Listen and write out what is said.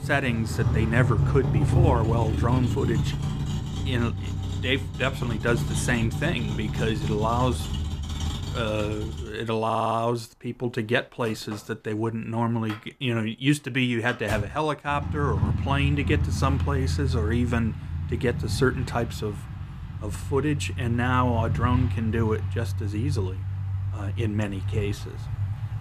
settings that they never could before. Well, drone footage, you know, definitely does the same thing because it allows uh, it allows people to get places that they wouldn't normally. Get. You know, it used to be you had to have a helicopter or a plane to get to some places, or even. To get to certain types of, of footage, and now a drone can do it just as easily, uh, in many cases.